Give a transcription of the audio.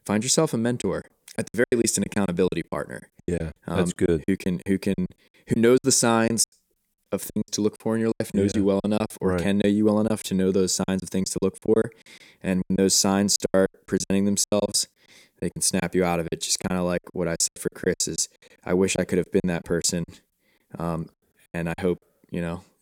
find yourself a mentor, at the very least an accountability partner. Yeah, um, that's good. Who can, who can, who knows the signs of things to look for in your life, knows yeah. you well enough, or right. can know you well enough to know those signs of things to look for. And when those signs start presenting themselves, they can snap you out of it, just kind of like what I said for Chris. Is I wish I could have been that person, um, and I hope you know